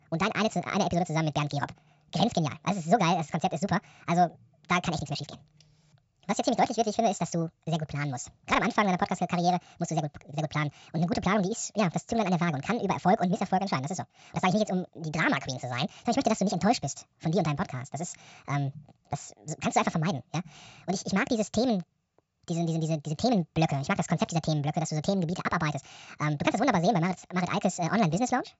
und dann eine, eine Episode zusammen mit Bernd Gerob. Grenzgenial. Also es ist so geil, das Konzept ist super. Also da kann echt nichts mehr schief gehen. Was jetzt hier ziemlich deutlich wird, wie ich finde, ist, dass du sehr gut planen musst. Gerade am Anfang deiner Podcast-Karriere musst du sehr gut, sehr gut planen. Und eine gute Planung, die ist, ja, das Zügen an der Waage und kann über Erfolg und Misserfolg entscheiden. Das ist so. Und das sage ich nicht jetzt, um die Drama-Queen zu sein, sondern ich möchte, dass du nicht enttäuscht bist von dir und deinem Podcast. Das ist, ähm, das kannst du einfach vermeiden, ja. Und ich, ich mag dieses Themen, diese, diese, diese, diese Themenblöcke. Ich mag das Konzept dieser Themenblöcke, dass du so Themengebiete abarbeitest. Um, du kannst das wunderbar sehen bei Marit, Marit Alkes äh, Online-Business Lounge.